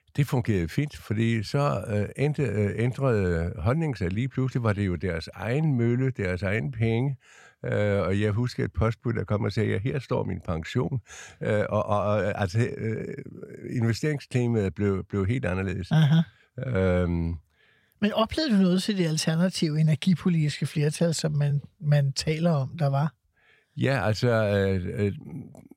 det fungerede fint, fordi så øh, ændrede sig lige pludselig, var det jo deres egen mølle, deres egen penge, øh, og jeg husker et postbud, der kom og sagde, at her står min pension, øh, og, og altså, øh, investeringsteamet blev, blev helt anderledes. Aha. Øh, men oplevede du noget til det alternative energipolitiske flertal, som man, man taler om, der var? Ja, altså. Øh,